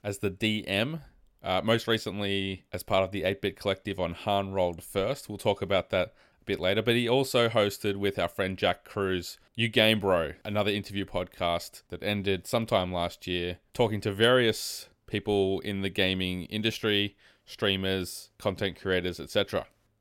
as the DM. Uh, most recently, as part of the Eight Bit Collective on Han Rolled First. We'll talk about that a bit later. But he also hosted with our friend Jack Cruz, You Game Bro, another interview podcast that ended sometime last year, talking to various people in the gaming industry. Streamers, content creators, etc.